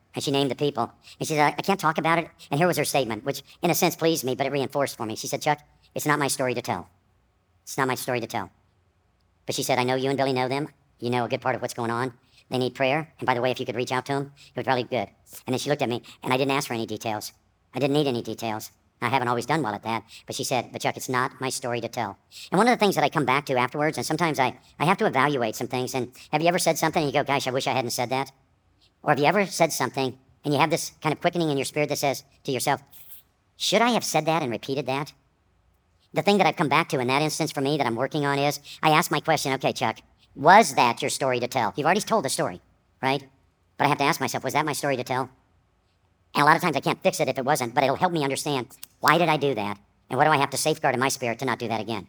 and she named the people and she said I, I can't talk about it and here was her statement which in a sense pleased me but it reinforced for me she said chuck it's not my story to tell it's not my story to tell but she said i know you and billy know them you know a good part of what's going on. They need prayer. And by the way, if you could reach out to them, it would probably be good. And then she looked at me, and I didn't ask for any details. I didn't need any details. I haven't always done well at that. But she said, But Chuck, it's not my story to tell. And one of the things that I come back to afterwards, and sometimes I, I have to evaluate some things, and have you ever said something and you go, Gosh, I wish I hadn't said that? Or have you ever said something? And you have this kind of quickening in your spirit that says to yourself, Should I have said that and repeated that? The thing that I've come back to in that instance for me that I'm working on is I ask my question, Okay, Chuck, was that your story to tell? You've already told the story, right? But I have to ask myself, Was that my story to tell? And a lot of times I can't fix it if it wasn't, but it'll help me understand why did I do that? and what do i have to safeguard in my spirit to not do that again